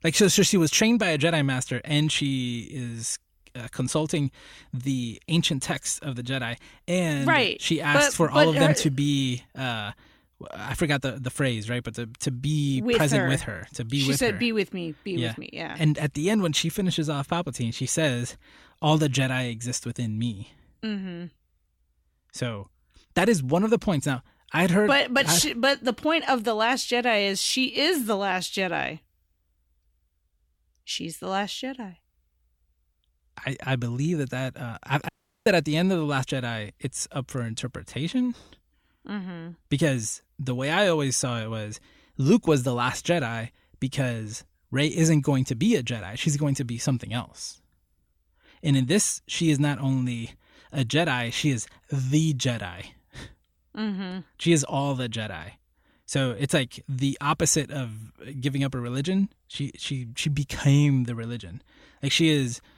like so, so she was trained by a jedi master and she is uh, consulting the ancient texts of the Jedi, and right. she asked but, for but all of her, them to be—I uh, I forgot the, the phrase, right? But to to be with present her. with her, to be. She with said, her. "Be with me, be yeah. with me." Yeah. And at the end, when she finishes off Palpatine, she says, "All the Jedi exist within me." Mm-hmm. So that is one of the points. Now I would heard, but but she, but the point of the Last Jedi is she is the Last Jedi. She's the Last Jedi. I, I believe that that uh, that at the end of the last Jedi it's up for interpretation mm-hmm. because the way I always saw it was Luke was the last Jedi because Rey isn't going to be a Jedi. she's going to be something else. and in this she is not only a Jedi, she is the Jedi. Mm-hmm. She is all the Jedi. So it's like the opposite of giving up a religion she she she became the religion like she is